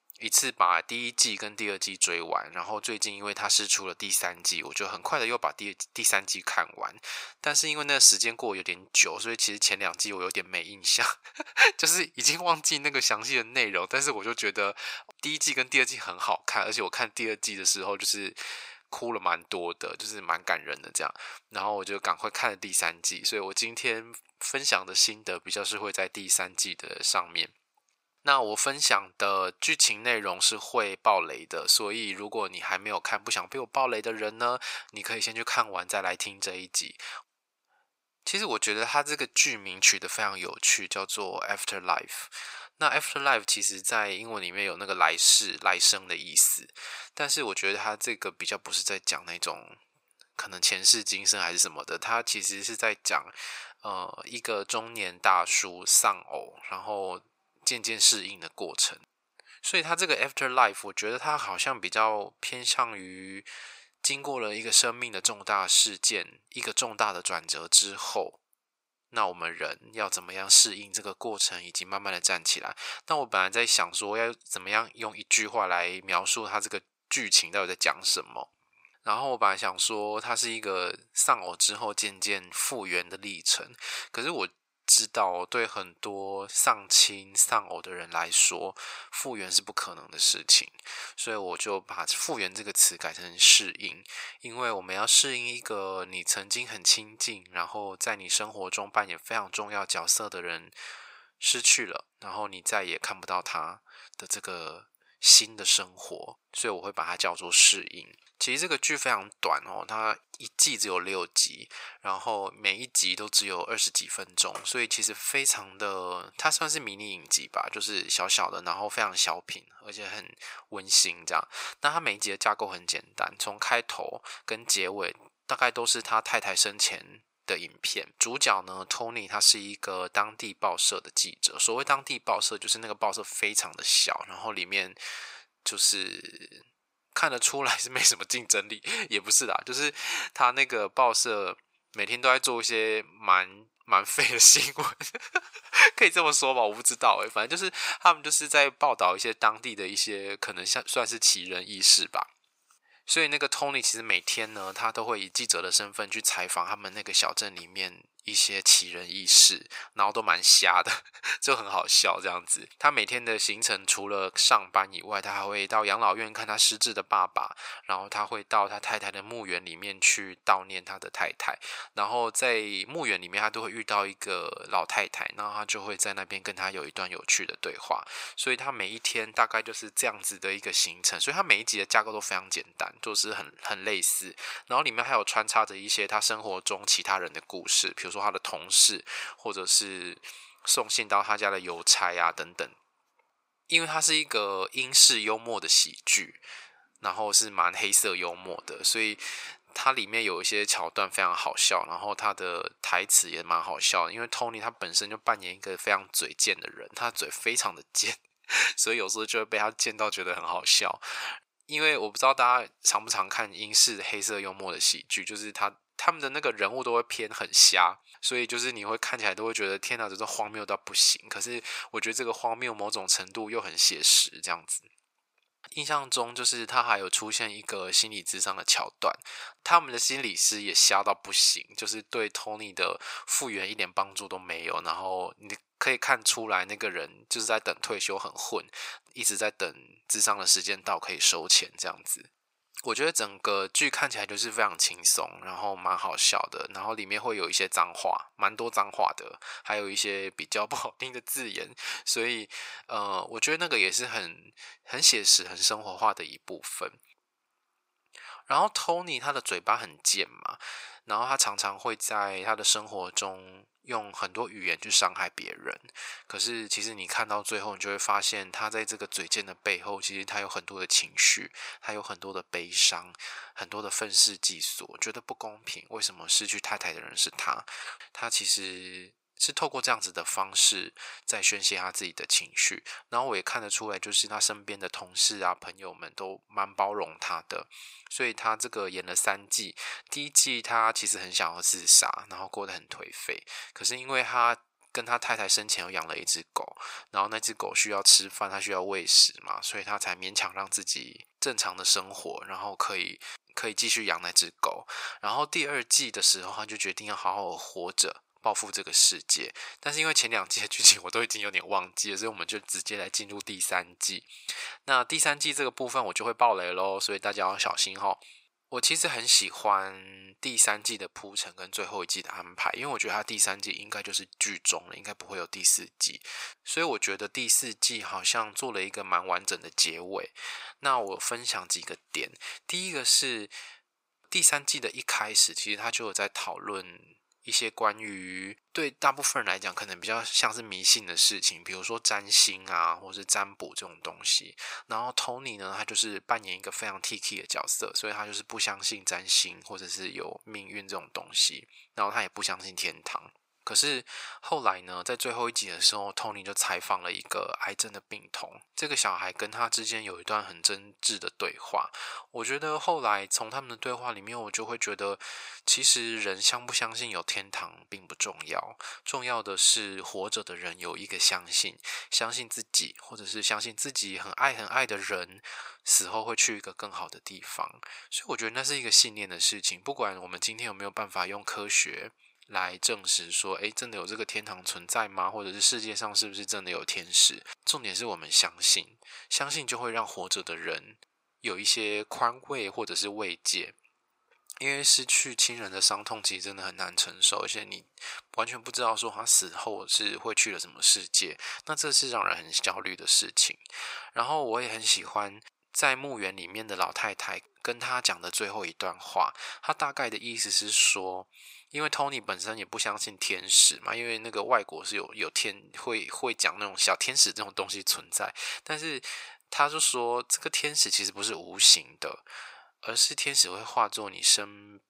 一次把第一季跟第二季追完，然后最近因为它是出了第三季，我就很快的又把第二第三季看完。但是因为那个时间过了有点久，所以其实前两季我有点没印象，就是已经忘记那个详细的内容。但是我就觉得第一季跟第二季很好看，而且我看第二季的时候就是哭了蛮多的，就是蛮感人的这样。然后我就赶快看了第三季，所以我今天分享的心得比较是会在第三季的上面。那我分享的剧情内容是会爆雷的，所以如果你还没有看，不想被我爆雷的人呢，你可以先去看完再来听这一集。其实我觉得他这个剧名取得非常有趣，叫做《After Life》。那《After Life》其实在英文里面有那个“来世”、“来生”的意思，但是我觉得他这个比较不是在讲那种可能前世今生还是什么的，他其实是在讲呃一个中年大叔丧偶，然后。渐渐适应的过程，所以他这个 after life，我觉得他好像比较偏向于经过了一个生命的重大的事件，一个重大的转折之后，那我们人要怎么样适应这个过程，以及慢慢的站起来。那我本来在想说，要怎么样用一句话来描述他这个剧情到底在讲什么？然后我本来想说，它是一个丧偶之后渐渐复原的历程，可是我。知道对很多丧亲、丧偶的人来说，复原是不可能的事情，所以我就把“复原”这个词改成“适应”，因为我们要适应一个你曾经很亲近，然后在你生活中扮演非常重要角色的人失去了，然后你再也看不到他的这个。新的生活，所以我会把它叫做适应。其实这个剧非常短哦，它一季只有六集，然后每一集都只有二十几分钟，所以其实非常的，它算是迷你影集吧，就是小小的，然后非常小品，而且很温馨这样。那它每一集的架构很简单，从开头跟结尾大概都是他太太生前。的影片主角呢，Tony，他是一个当地报社的记者。所谓当地报社，就是那个报社非常的小，然后里面就是看得出来是没什么竞争力，也不是啦，就是他那个报社每天都在做一些蛮蛮废的新闻，可以这么说吧？我不知道诶、欸，反正就是他们就是在报道一些当地的一些可能像算是奇人异事吧。所以那个 Tony 其实每天呢，他都会以记者的身份去采访他们那个小镇里面。一些奇人异事，然后都蛮瞎的，就很好笑这样子。他每天的行程除了上班以外，他还会到养老院看他失智的爸爸，然后他会到他太太的墓园里面去悼念他的太太。然后在墓园里面，他都会遇到一个老太太，然后他就会在那边跟他有一段有趣的对话。所以他每一天大概就是这样子的一个行程，所以他每一集的架构都非常简单，就是很很类似。然后里面还有穿插着一些他生活中其他人的故事，如说他的同事，或者是送信到他家的邮差呀、啊、等等，因为他是一个英式幽默的喜剧，然后是蛮黑色幽默的，所以它里面有一些桥段非常好笑，然后他的台词也蛮好笑。因为 Tony 他本身就扮演一个非常嘴贱的人，他嘴非常的贱，所以有时候就会被他见到觉得很好笑。因为我不知道大家常不常看英式黑色幽默的喜剧，就是他。他们的那个人物都会偏很瞎，所以就是你会看起来都会觉得天哪，这、就是都荒谬到不行。可是我觉得这个荒谬某种程度又很写实这样子。印象中就是他还有出现一个心理智商的桥段，他们的心理师也瞎到不行，就是对托尼的复原一点帮助都没有。然后你可以看出来那个人就是在等退休，很混，一直在等智商的时间到可以收钱这样子。我觉得整个剧看起来就是非常轻松，然后蛮好笑的，然后里面会有一些脏话，蛮多脏话的，还有一些比较不好听的字眼，所以，呃，我觉得那个也是很很写实、很生活化的一部分。然后 n y 他的嘴巴很贱嘛。然后他常常会在他的生活中用很多语言去伤害别人，可是其实你看到最后，你就会发现他在这个嘴贱的背后，其实他有很多的情绪，他有很多的悲伤，很多的愤世嫉俗，觉得不公平，为什么失去太太的人是他？他其实是透过这样子的方式在宣泄他自己的情绪。然后我也看得出来，就是他身边的同事啊、朋友们都蛮包容他的。所以他这个演了三季，第一季他其实很想要自杀，然后过得很颓废。可是因为他跟他太太生前有养了一只狗，然后那只狗需要吃饭，他需要喂食嘛，所以他才勉强让自己正常的生活，然后可以可以继续养那只狗。然后第二季的时候，他就决定要好好活着。报复这个世界，但是因为前两季的剧情我都已经有点忘记了，所以我们就直接来进入第三季。那第三季这个部分我就会爆雷喽，所以大家要小心哦。我其实很喜欢第三季的铺陈跟最后一季的安排，因为我觉得它第三季应该就是剧终了，应该不会有第四季。所以我觉得第四季好像做了一个蛮完整的结尾。那我分享几个点，第一个是第三季的一开始，其实他就有在讨论。一些关于对大部分人来讲可能比较像是迷信的事情，比如说占星啊，或是占卜这种东西。然后托尼呢，他就是扮演一个非常 Tiki 的角色，所以他就是不相信占星或者是有命运这种东西，然后他也不相信天堂。可是后来呢，在最后一集的时候，托尼就采访了一个癌症的病童。这个小孩跟他之间有一段很真挚的对话。我觉得后来从他们的对话里面，我就会觉得，其实人相不相信有天堂并不重要，重要的是活着的人有一个相信，相信自己，或者是相信自己很爱很爱的人死后会去一个更好的地方。所以我觉得那是一个信念的事情，不管我们今天有没有办法用科学。来证实说，诶，真的有这个天堂存在吗？或者是世界上是不是真的有天使？重点是我们相信，相信就会让活着的人有一些宽慰或者是慰藉，因为失去亲人的伤痛其实真的很难承受，而且你完全不知道说他死后是会去了什么世界，那这是让人很焦虑的事情。然后我也很喜欢在墓园里面的老太太跟她讲的最后一段话，她大概的意思是说。因为 Tony 本身也不相信天使嘛，因为那个外国是有有天会会讲那种小天使这种东西存在。但是他就说，这个天使其实不是无形的，而是天使会化作你身